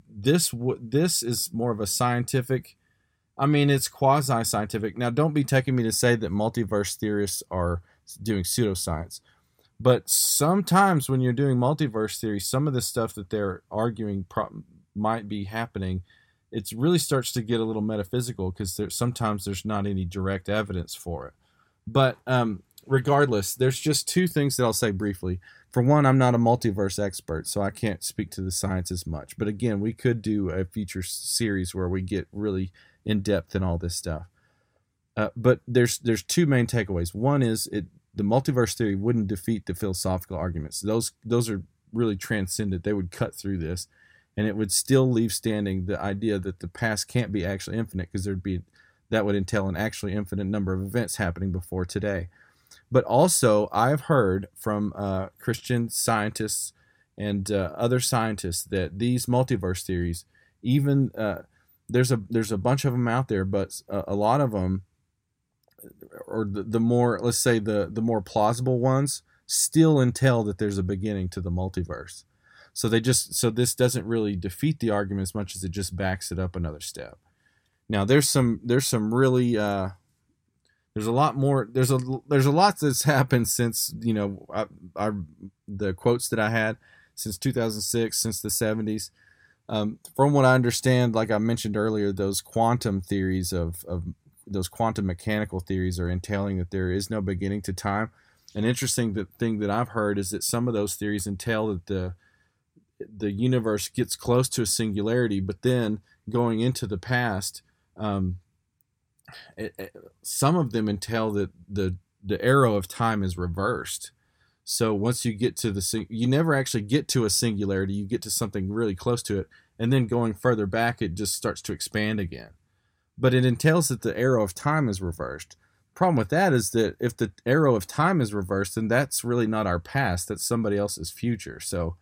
this w- this is more of a scientific. I mean, it's quasi scientific. Now, don't be taking me to say that multiverse theorists are doing pseudoscience, but sometimes when you're doing multiverse theory, some of the stuff that they're arguing pro- might be happening. It really starts to get a little metaphysical because there, sometimes there's not any direct evidence for it. But um, regardless, there's just two things that I'll say briefly. For one, I'm not a multiverse expert, so I can't speak to the science as much. But again, we could do a future series where we get really in depth in all this stuff. Uh, but there's, there's two main takeaways. One is it, the multiverse theory wouldn't defeat the philosophical arguments, those, those are really transcendent, they would cut through this. And it would still leave standing the idea that the past can't be actually infinite, because there'd be that would entail an actually infinite number of events happening before today. But also, I've heard from uh, Christian scientists and uh, other scientists that these multiverse theories, even uh, there's a there's a bunch of them out there, but a, a lot of them, or the, the more let's say the the more plausible ones, still entail that there's a beginning to the multiverse. So they just so this doesn't really defeat the argument as much as it just backs it up another step. Now there's some there's some really uh, there's a lot more there's a there's a lot that's happened since you know I, I, the quotes that I had since 2006 since the 70s. Um, from what I understand, like I mentioned earlier, those quantum theories of of those quantum mechanical theories are entailing that there is no beginning to time. An interesting thing that I've heard is that some of those theories entail that the the universe gets close to a singularity, but then going into the past, um, it, it, some of them entail that the the arrow of time is reversed. So once you get to the you never actually get to a singularity, you get to something really close to it and then going further back it just starts to expand again. But it entails that the arrow of time is reversed. Problem with that is that if the arrow of time is reversed then that's really not our past, that's somebody else's future. So,